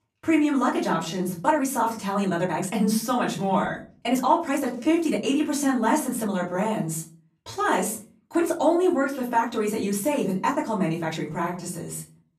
premium luggage options, buttery soft Italian leather bags, and so much more. And is all priced at 50 to 80% less than similar brands. Plus, Quince only works with factories that use safe and ethical manufacturing practices.